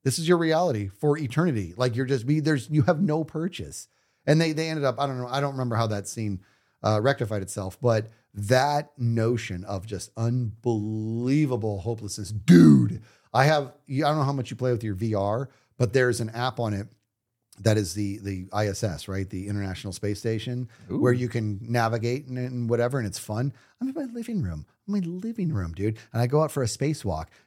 this is your reality for eternity like you're just we there's you have no purchase and they they ended up i don't know i don't remember how that scene uh, rectified itself but that notion of just unbelievable hopelessness. dude, I have I don't know how much you play with your VR, but there's an app on it that is the the ISS, right? the International Space Station Ooh. where you can navigate and, and whatever and it's fun. I'm in my living room. I'm my living room dude. and I go out for a spacewalk